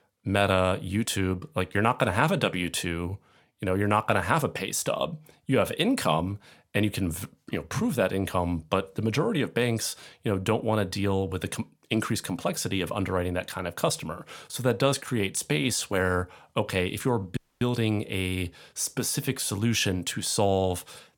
Meta, YouTube, like you're not gonna have a W-2, you know, you're not gonna have a pay stub. You have income and you can you know prove that income, but the majority of banks, you know, don't wanna deal with the com- increased complexity of underwriting that kind of customer so that does create space where okay if you're building a specific solution to solve